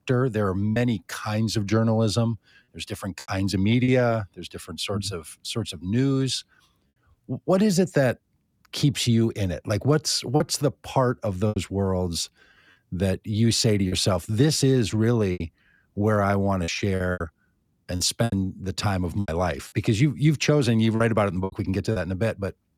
There are many kinds of journalism. There's different kinds of media, there's different sorts of sorts of news. What is it that keeps you in it? Like what's what's the part of those worlds that you say to yourself, this is really where I want to share and spend the time of my life? Because you, you've chosen, you write about it in the book, we can get to that in a bit, but